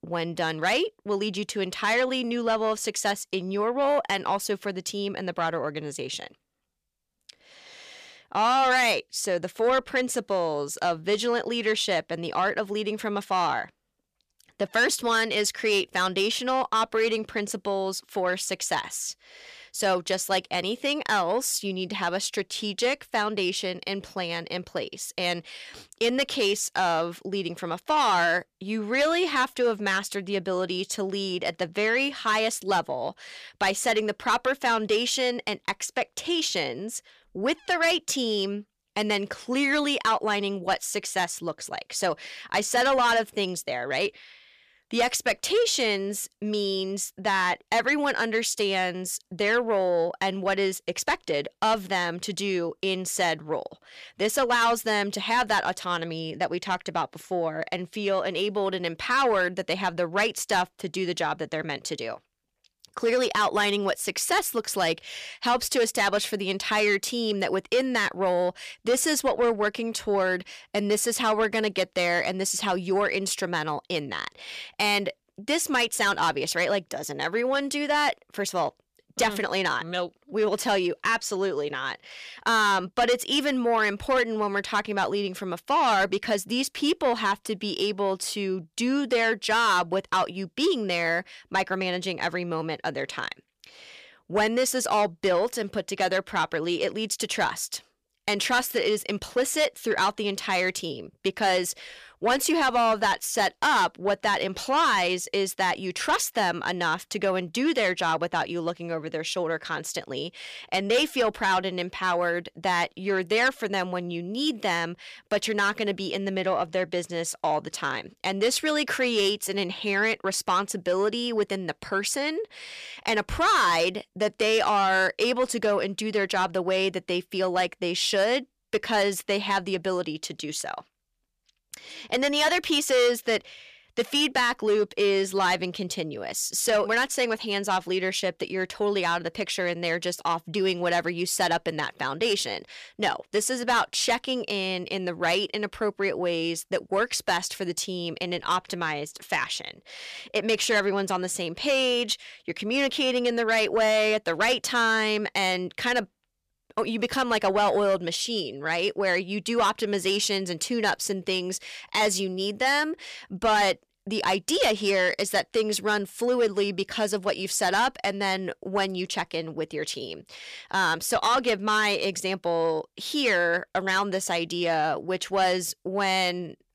when done right will lead you to entirely new level of success in your role and also for the team and the broader organization all right so the four principles of vigilant leadership and the art of leading from afar the first one is create foundational operating principles for success so, just like anything else, you need to have a strategic foundation and plan in place. And in the case of leading from afar, you really have to have mastered the ability to lead at the very highest level by setting the proper foundation and expectations with the right team and then clearly outlining what success looks like. So, I said a lot of things there, right? The expectations means that everyone understands their role and what is expected of them to do in said role. This allows them to have that autonomy that we talked about before and feel enabled and empowered that they have the right stuff to do the job that they're meant to do. Clearly outlining what success looks like helps to establish for the entire team that within that role, this is what we're working toward and this is how we're going to get there and this is how you're instrumental in that. And this might sound obvious, right? Like, doesn't everyone do that? First of all, definitely not no nope. we will tell you absolutely not um, but it's even more important when we're talking about leading from afar because these people have to be able to do their job without you being there micromanaging every moment of their time when this is all built and put together properly it leads to trust and trust that is implicit throughout the entire team because once you have all of that set up, what that implies is that you trust them enough to go and do their job without you looking over their shoulder constantly. And they feel proud and empowered that you're there for them when you need them, but you're not going to be in the middle of their business all the time. And this really creates an inherent responsibility within the person and a pride that they are able to go and do their job the way that they feel like they should because they have the ability to do so. And then the other piece is that the feedback loop is live and continuous. So we're not saying with hands off leadership that you're totally out of the picture and they're just off doing whatever you set up in that foundation. No, this is about checking in in the right and appropriate ways that works best for the team in an optimized fashion. It makes sure everyone's on the same page, you're communicating in the right way at the right time, and kind of you become like a well oiled machine, right? Where you do optimizations and tune ups and things as you need them. But the idea here is that things run fluidly because of what you've set up and then when you check in with your team. Um, so I'll give my example here around this idea, which was when